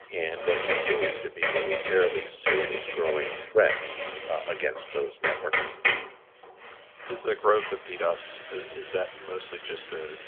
and what continues to be a fairly serious growing threat uh, against those networks. Does the growth of DDoS is that mostly just a,